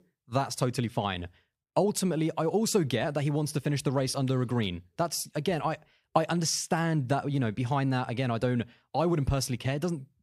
that's totally fine ultimately i also get that he wants to finish the race under a green that's again i I understand that you know behind that again i don't i wouldn't personally care it doesn't